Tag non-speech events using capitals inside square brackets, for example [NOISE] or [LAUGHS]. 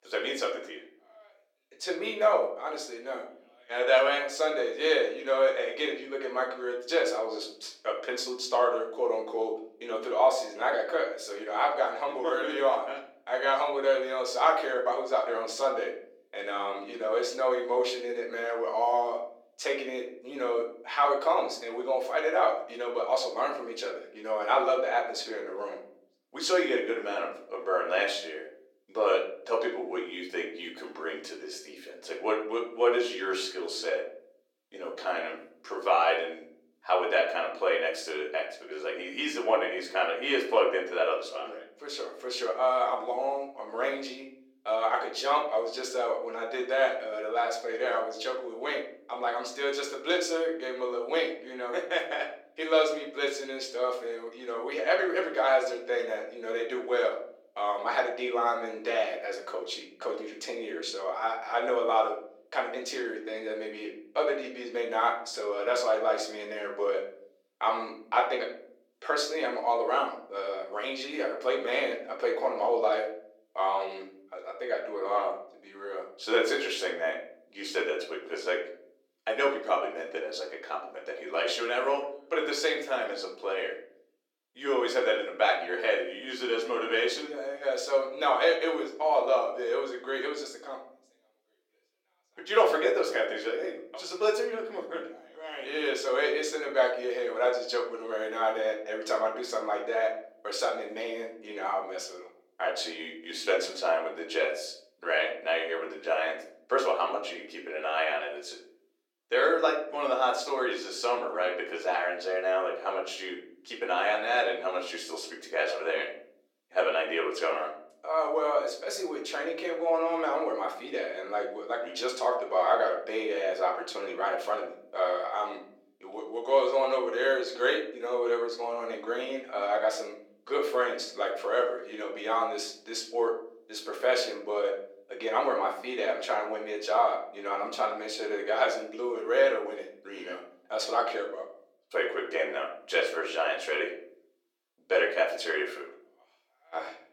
does that mean something to you? to me no honestly no you know, and that way on sundays yeah you know again if you look at my career at the jets i was a, a penciled starter quote unquote you know through the off season i got cut so you know i've gotten humble early [LAUGHS] on i got humbled early on so i care about who's out there on sunday and um you know it's no emotion in it man we're all taking it you know how it comes and we're gonna fight it out you know but also learn from each other you know and i love the atmosphere in the room we saw you get a good amount of, of burn last year but Tell people what you think you can bring to this defense. Like, what what what does your skill set, you know, kind of provide, and how would that kind of play next to X? Because like he, he's the one that he's kind of he is plugged into that other spot, right? For sure, for sure. Uh, I'm long. I'm rangy. Uh, I could jump. I was just uh, when I did that uh, the last play there. I was joking with Wink. I'm like I'm still just a blitzer. Gave him a little wink. You know, [LAUGHS] he loves me blitzing and stuff. And you know, we every every guy has their thing that you know they do well. Um, I had a D lineman dad as a coach. He coached me for ten years, so I, I know a lot of kind of interior things that maybe other DBs may not. So uh, that's why he likes me in there. But I'm I think personally I'm all around. Uh, I'm rangy. I can play man. I played corner my whole life. Um, I, I think I do it all to be real. So that's interesting that you said that to him because like I know he probably meant it as like a compliment that he likes you in that role. But at the same time, as a player. You always have that in the back of your head, and you use it as motivation? Yeah, yeah, So, no, it, it was all love. Yeah, it was a great, it was just a company. But you don't forget those kind of things. You're like, hey, oh, just a blitzer, you know, come on. Right, right. Yeah, so it, it's in the back of your head, but I just joke with them every right now and then. Every time I do something like that, or something in man, you know, I'll mess with them. All right, so you you spent some time with the Jets, right? Now you're here with the Giants. First of all, how much are you keeping an eye on it? It's They're, like, one of the hot stories this summer, right? Because Aaron's there now. Like, how much do you keep an eye on that and how much you still speak to guys over there and have an idea of what's going on. Uh well, especially with training camp going on, man, I'm where my feet at and like w- like yeah. we just talked about, I got a big ass opportunity right in front of me. Uh I'm w- what goes on over there is great, you know whatever's going on in green. Uh I got some good friends like forever, you know, beyond this this sport, this profession, but again, I'm where my feet at. I'm trying to win me a job, you know, and I'm trying to make sure the guys in blue and red are winning, yeah. you know. That's what I care about. Play a quick game now. Jets versus Giants. Ready? Better cafeteria food.